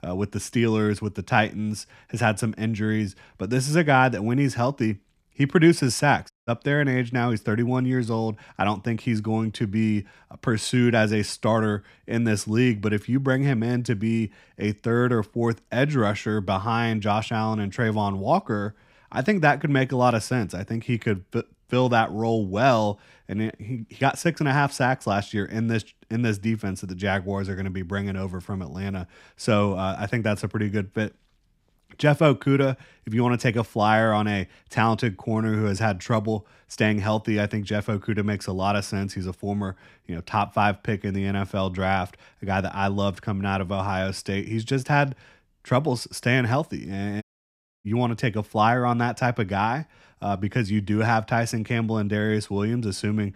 with the Steelers, with the Titans, has had some injuries. But this is a guy that when he's healthy, he produces sacks. up there in age now. He's 31 years old. I don't think he's going to be pursued as a starter in this league, but if you bring him in to be a third or fourth edge rusher behind Josh Allen and Trayvon Walker, I think that could make a lot of sense. I think he could f- fill that role well. And he got six and a half sacks last year in this, in this defense that the Jaguars are going to be bringing over from Atlanta. So uh, I think that's a pretty good fit Jeff Okuda if you want to take a flyer on a talented corner who has had trouble staying healthy I think Jeff Okuda makes a lot of sense he's a former you know top five pick in the NFL draft a guy that I loved coming out of Ohio State he's just had trouble staying healthy and you want to take a flyer on that type of guy uh, because you do have Tyson Campbell and Darius Williams assuming